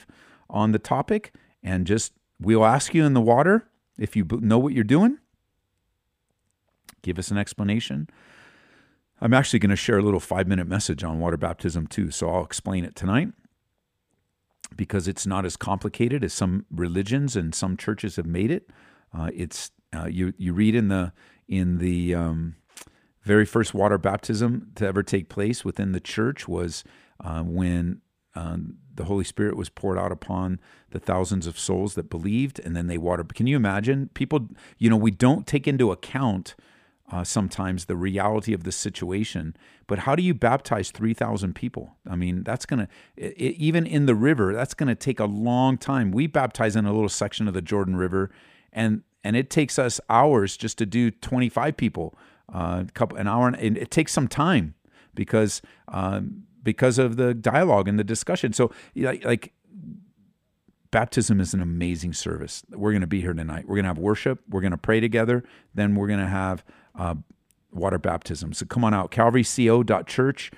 on the topic. And just we'll ask you in the water if you know what you're doing. Give us an explanation. I'm actually going to share a little five minute message on water baptism too. So I'll explain it tonight because it's not as complicated as some religions and some churches have made it. Uh, it's uh, you you read in the in the um, very first water baptism to ever take place within the church was uh, when uh, the holy spirit was poured out upon the thousands of souls that believed and then they watered. can you imagine people you know we don't take into account uh, sometimes the reality of the situation but how do you baptize 3000 people i mean that's gonna it, even in the river that's gonna take a long time we baptize in a little section of the jordan river and and it takes us hours just to do 25 people uh a couple an hour and it takes some time because um uh, because of the dialogue and the discussion so like, like baptism is an amazing service we're going to be here tonight we're going to have worship we're going to pray together then we're going to have uh water baptism so come on out calvaryco.church